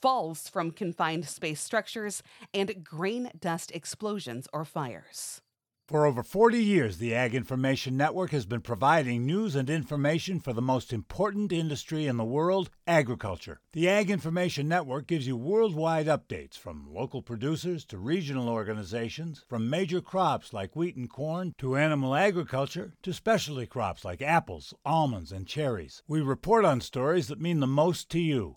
falls from confined space structures, and grain dust explosions or fires. For over 40 years, the Ag Information Network has been providing news and information for the most important industry in the world agriculture. The Ag Information Network gives you worldwide updates from local producers to regional organizations, from major crops like wheat and corn to animal agriculture to specialty crops like apples, almonds, and cherries. We report on stories that mean the most to you.